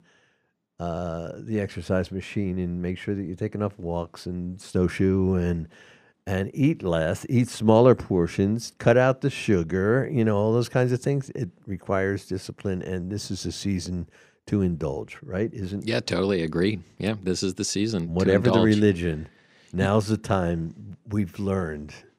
the exercise machine and make sure that you take enough walks and snowshoe and and eat less, eat smaller portions, cut out the sugar, you know, all those kinds of things. It requires discipline, and this is a season to indulge, right? Isn't? Yeah, totally agree. Yeah, this is the season. Whatever to the religion. Now's the time we've learned.